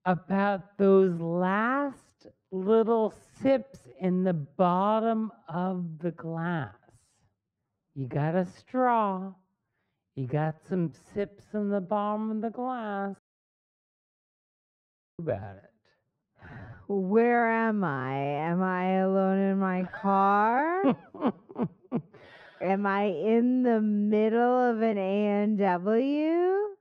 about those last little sips in the bottom of the glass? You got a straw. You got some sips in the bottom of the glass. about it? Where am I? Am I alone in my car? am I in the middle of an ANW?